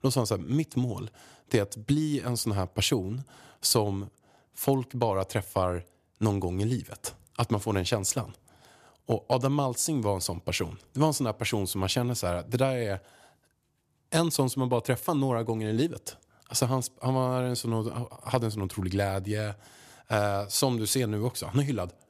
Då sa han, så här, mitt mål är att bli en sån här person som folk bara träffar någon gång i livet. Att man får den känslan. Och Adam Malsing var en sån person. Det var en sån där person som man känner... Så här, det där är En sån som man bara träffar några gånger i livet. Alltså han, han, var en sån, han hade en sån otrolig glädje. Eh, som du ser nu också, han är hyllad